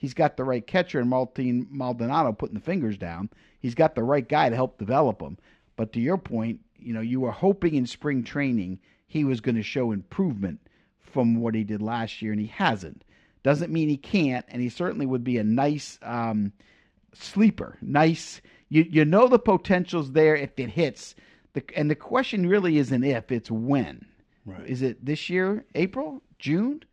got the right catcher and maldonado putting the fingers down he's got the right guy to help develop him but to your point you know you were hoping in spring training he was going to show improvement from what he did last year and he hasn't doesn't mean he can't and he certainly would be a nice um, sleeper nice you, you know the potential's there if it hits the, and the question really isn't if it's when Right. Is it this year? April,